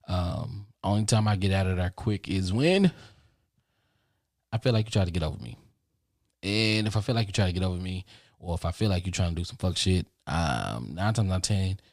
only time I get out of there quick is when I feel like you try to get over me. And if I feel like you try to get over me, or if I feel like you're trying to do some fuck shit, um nine times out of ten,